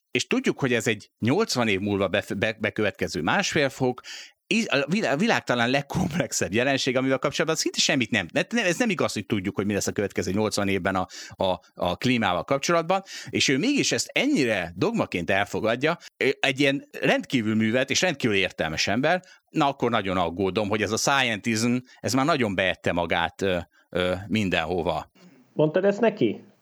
és tudjuk, hogy ez egy 80 év múlva bekövetkező másfél fok, a a világ talán legkomplexebb jelenség, amivel kapcsolatban szinte semmit nem. ez nem igaz, hogy tudjuk, hogy mi lesz a következő 80 évben a, a, a, klímával kapcsolatban, és ő mégis ezt ennyire dogmaként elfogadja, egy ilyen rendkívül művet és rendkívül értelmes ember, na akkor nagyon aggódom, hogy ez a scientism, ez már nagyon beette magát ö, ö, mindenhova. Mondtad ezt neki?